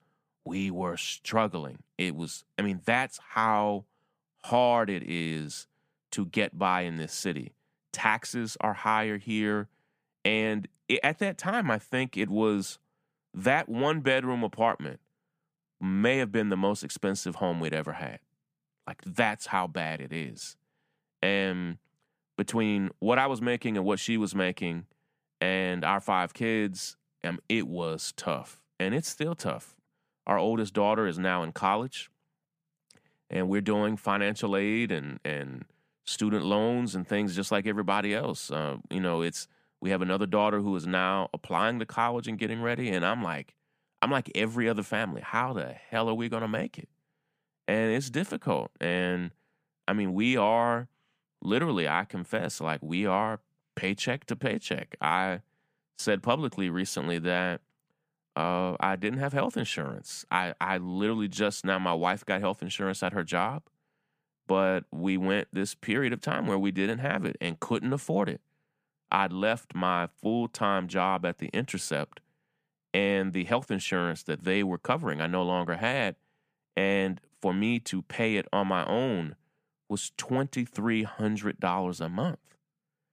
we were struggling. It was, I mean, that's how hard it is to get by in this city. Taxes are higher here. And at that time, I think it was that one-bedroom apartment may have been the most expensive home we'd ever had. Like that's how bad it is. And between what I was making and what she was making, and our five kids, and it was tough, and it's still tough. Our oldest daughter is now in college, and we're doing financial aid and and student loans and things just like everybody else. Uh, you know, it's we have another daughter who is now applying to college and getting ready and i'm like i'm like every other family how the hell are we going to make it and it's difficult and i mean we are literally i confess like we are paycheck to paycheck i said publicly recently that uh, i didn't have health insurance I, I literally just now my wife got health insurance at her job but we went this period of time where we didn't have it and couldn't afford it I'd left my full time job at The Intercept and the health insurance that they were covering, I no longer had. And for me to pay it on my own was $2,300 a month.